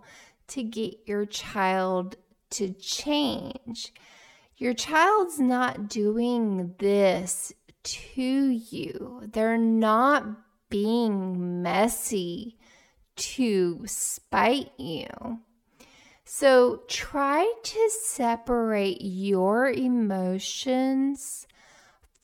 to get your child to change. Your child's not doing this to you. They're not being messy to spite you. So try to separate your emotions